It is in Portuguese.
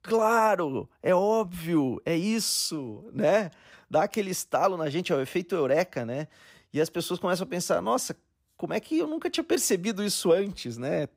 claro, é óbvio, é isso, né? Dá aquele estalo na gente, é o efeito eureka, né? E as pessoas começam a pensar, nossa, como é que eu nunca tinha percebido isso antes, né? É